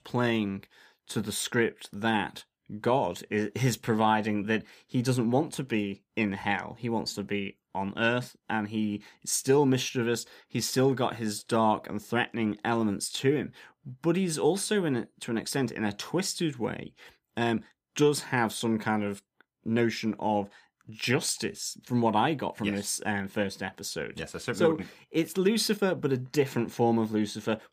playing to the script that God is providing that he doesn't want to be in hell. He wants to be on earth, and he is still mischievous, he's still got his dark and threatening elements to him, but he's also in a, to an extent, in a twisted way, um, does have some kind of notion of justice from what i got from yes. this and um, first episode yes I certainly so agree. it's lucifer but a different form of lucifer